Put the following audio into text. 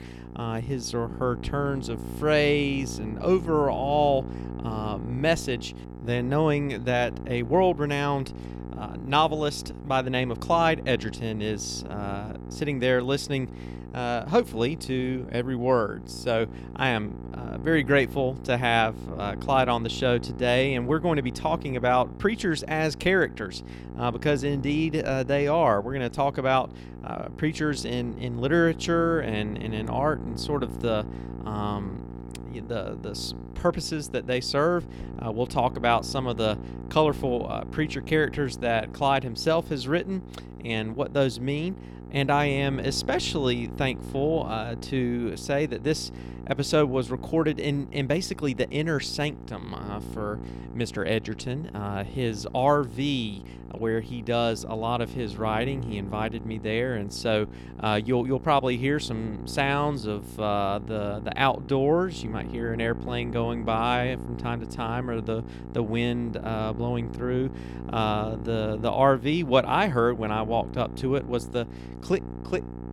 uh, his or her turns of phrase, and overall. Uh, message than knowing that a world renowned uh, novelist by the name of Clyde Edgerton is uh, sitting there listening, uh, hopefully, to every word. So I am uh, very grateful to have uh, Clyde on the show today, and we're going to be talking about preachers as characters uh, because indeed uh, they are. We're going to talk about uh, preachers in, in literature and, and in art and sort of the um, the the purposes that they serve., uh, we'll talk about some of the colorful uh, preacher characters that Clyde himself has written, and what those mean. And I am especially thankful uh, to say that this, Episode was recorded in, in basically the inner sanctum uh, for Mr. Edgerton, uh, his RV where he does a lot of his writing. He invited me there, and so uh, you'll you'll probably hear some sounds of uh, the the outdoors. You might hear an airplane going by from time to time, or the the wind uh, blowing through uh, the the RV. What I heard when I walked up to it was the click.